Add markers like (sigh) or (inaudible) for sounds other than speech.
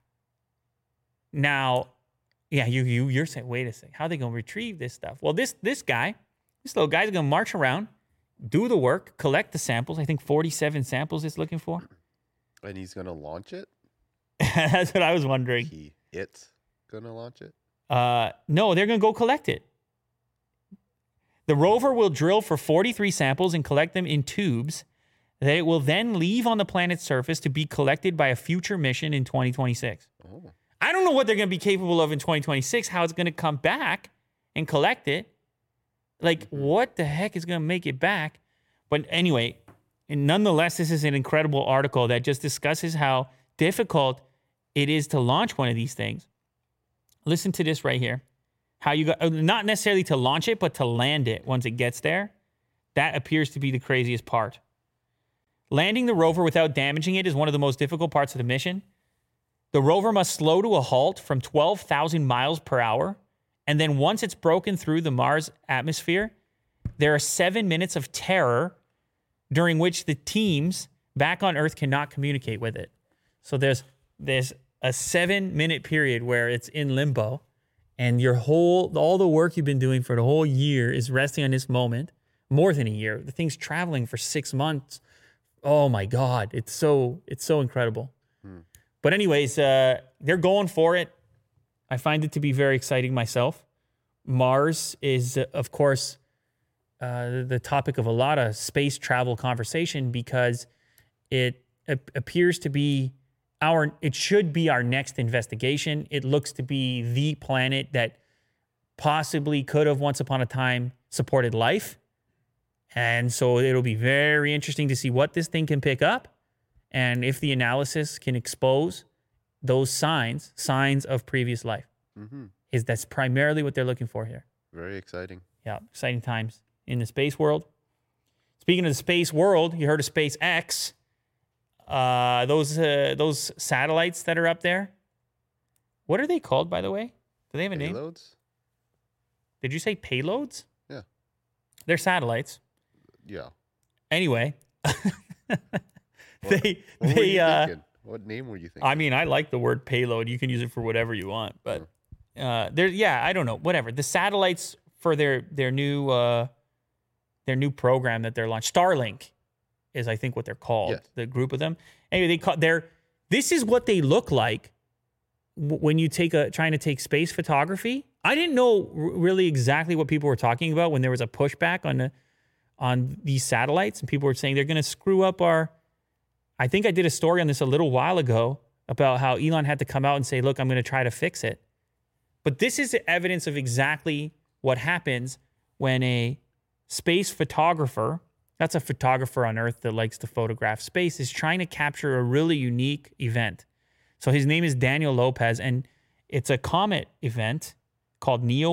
Now, yeah, you you you're saying, wait a second. How are they gonna retrieve this stuff? Well, this this guy, this little guy's gonna march around. Do the work, collect the samples. I think 47 samples it's looking for. And he's gonna launch it. (laughs) That's what I was wondering. It's gonna launch it. Uh no, they're gonna go collect it. The yeah. rover will drill for 43 samples and collect them in tubes that it will then leave on the planet's surface to be collected by a future mission in 2026. Oh. I don't know what they're gonna be capable of in 2026, how it's gonna come back and collect it. Like, what the heck is going to make it back? But anyway, and nonetheless, this is an incredible article that just discusses how difficult it is to launch one of these things. Listen to this right here. how you got, not necessarily to launch it, but to land it once it gets there. That appears to be the craziest part. Landing the rover without damaging it is one of the most difficult parts of the mission. The rover must slow to a halt from 12,000 miles per hour. And then once it's broken through the Mars atmosphere, there are seven minutes of terror during which the teams back on Earth cannot communicate with it. So there's there's a seven minute period where it's in limbo, and your whole all the work you've been doing for the whole year is resting on this moment. More than a year, the thing's traveling for six months. Oh my God, it's so it's so incredible. Mm. But anyways, uh, they're going for it i find it to be very exciting myself mars is uh, of course uh, the topic of a lot of space travel conversation because it ap- appears to be our it should be our next investigation it looks to be the planet that possibly could have once upon a time supported life and so it'll be very interesting to see what this thing can pick up and if the analysis can expose those signs, signs of previous life, mm-hmm. is that's primarily what they're looking for here. Very exciting. Yeah, exciting times in the space world. Speaking of the space world, you heard of SpaceX? Uh, those uh, those satellites that are up there. What are they called, by the way? Do they have a payloads? name? Payloads. Did you say payloads? Yeah. They're satellites. Yeah. Anyway, (laughs) they what? What they. What were you uh, what name were you think? I mean, of? I like the word payload. You can use it for whatever you want, but uh, yeah, I don't know, whatever. The satellites for their their new uh, their new program that they're launched, Starlink, is I think what they're called. Yeah. The group of them. Anyway, they call This is what they look like when you take a trying to take space photography. I didn't know really exactly what people were talking about when there was a pushback on the, on these satellites, and people were saying they're going to screw up our. I think I did a story on this a little while ago about how Elon had to come out and say, Look, I'm going to try to fix it. But this is the evidence of exactly what happens when a space photographer, that's a photographer on Earth that likes to photograph space, is trying to capture a really unique event. So his name is Daniel Lopez, and it's a comet event called